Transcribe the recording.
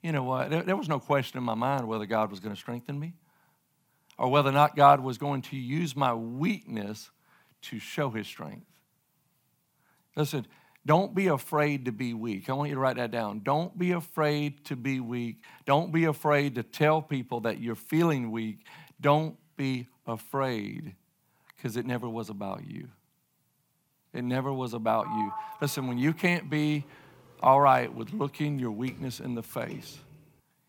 You know what? There, there was no question in my mind whether God was going to strengthen me. Or whether or not God was going to use my weakness to show his strength. Listen. Don't be afraid to be weak. I want you to write that down. Don't be afraid to be weak. Don't be afraid to tell people that you're feeling weak. Don't be afraid because it never was about you. It never was about you. Listen, when you can't be all right with looking your weakness in the face,